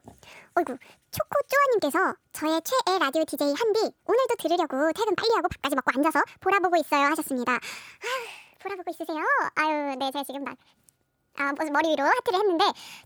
어이구, 초코쪼아님께서 저의 최애 라디오 DJ 한디, 오늘도 들으려고 퇴근 빨리하고 밥까지 먹고 앉아서 보라보고 있어요 하셨습니다. 아휴. 보라 보고 있으세요? 아유, 네, 제가 지금 막, 아, 머리 위로 하트를 했는데,